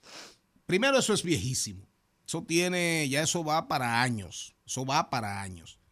primero eso es viejísimo. Eso tiene, ya eso va para años. Eso va para años.